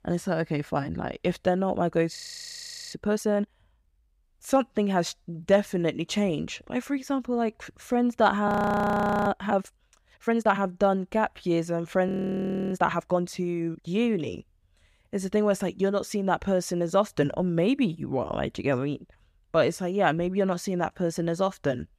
And it's like, okay, fine. Like if they're not my go-to person, something has definitely changed. Like for example, like friends that ha- have friends that have done gap years and friends that have gone to uni. It's a thing where it's like you're not seeing that person as often, or maybe you are. Like right? you get what I mean? But it's like, yeah, maybe you're not seeing that person as often.